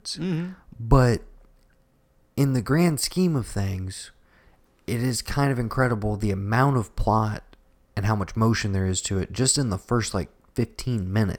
mm-hmm. but in the grand scheme of things, it is kind of incredible the amount of plot and how much motion there is to it just in the first like. Fifteen